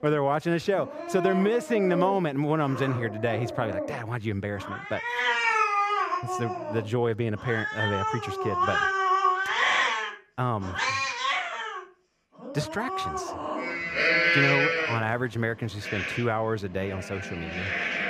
where they're watching a show. So they're missing the moment. And when I'm in here today, he's probably like, Dad, why'd you embarrass me? But it's the, the joy of being a parent, of a preacher's kid. But um, Distractions. Do you know on average Americans who spend two hours a day on social media?